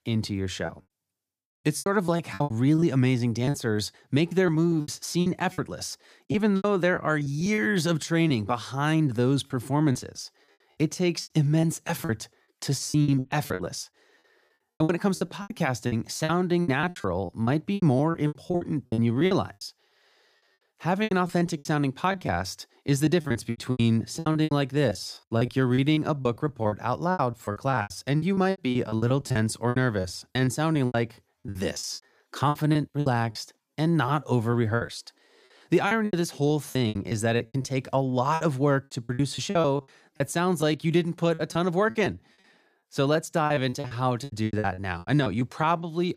into your show, it's sort of like how really amazing dancers make their moves seem effortless, even though there are years of training behind those performances. It takes immense effort to seem effortless. And when it comes to podcasting, sounding natural might be more important than you realize. Having an authentic sounding podcast. Is the difference between sounding like this, like you're reading a book report out loud for class and you might be a little tense or nervous, and sounding like this confident, relaxed, and not over rehearsed? The irony of this whole thing is that it can take a lot of work to produce a show that sounds like you didn't put a ton of work in. So let's dive into how to do that now. And no, you probably